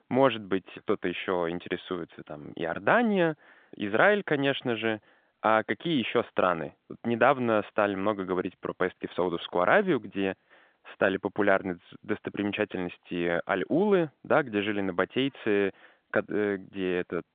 может быть, кто-то еще интересуется там, Иордания, Израиль, конечно же, а какие еще страны вот недавно стали много говорить про поездки в Саудовскую Аравию, где стали популярны достопримечательности Аль-Улы, да, где жили набатейцы, где это